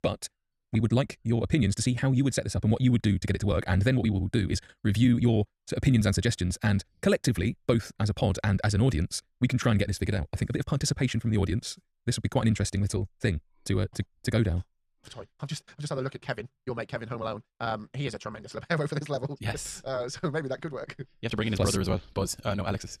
But we would like your opinions to see how you would set this up and what you would do to get it to work. And then what we will do is review your opinions and suggestions and collectively, both as a pod and as an audience, we can try and get this figured out. I think a bit of participation from the audience, this would be quite an interesting little thing to, uh, to, to go down. Oh, sorry, I've just, I've just had a look at Kevin, your mate Kevin, Home Alone. Um, he is a tremendous libero for this level. Yes. Uh, so maybe that could work. You have to bring in his Buzz. brother as well, Buzz. Uh, no, Alexis.